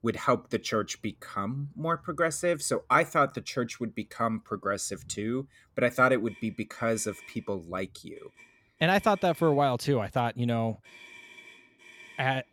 would help the church become more progressive so i thought the church would become progressive too but i thought it would be because of people like you and i thought that for a while too i thought you know